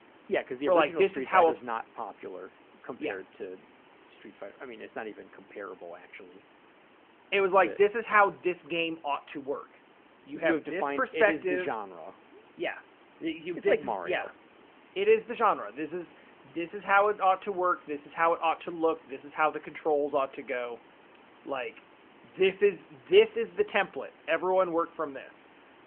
Yeah, because the for original like, this Street Fighter was how... not popular compared yeah. to Street Fighter. I mean, it's not even comparable actually. It was like but... this is how this game ought to work. You, you have, have defined... this perspective. It is the genre. Yeah, it, you, it's this like is, Mario. Yeah. It is the genre. This is this is how it ought to work. This is how it ought to look. This is how the controls ought to go. Like this is this is the template everyone work from. This